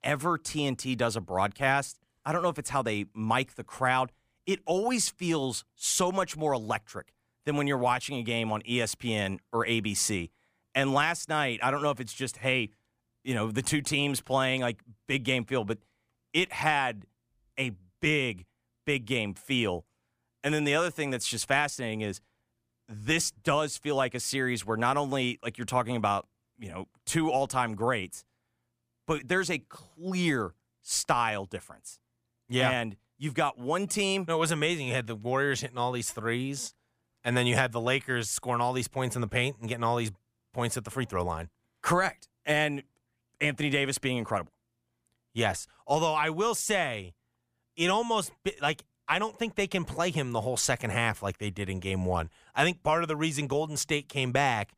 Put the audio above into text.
TNT does a broadcast, I don't know if it's how they mic the crowd, it always feels so much more electric than when you're watching a game on ESPN or ABC and last night i don't know if it's just hey you know the two teams playing like big game feel but it had a big big game feel and then the other thing that's just fascinating is this does feel like a series where not only like you're talking about you know two all-time greats but there's a clear style difference yeah and you've got one team no, it was amazing you had the warriors hitting all these threes and then you had the lakers scoring all these points in the paint and getting all these points at the free throw line. Correct. And Anthony Davis being incredible. Yes. Although I will say it almost like I don't think they can play him the whole second half like they did in game 1. I think part of the reason Golden State came back